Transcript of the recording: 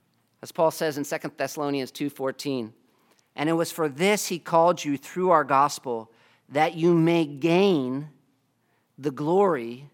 As Paul says in 2 Thessalonians 2:14, "And it was for this he called you through our gospel that you may gain the glory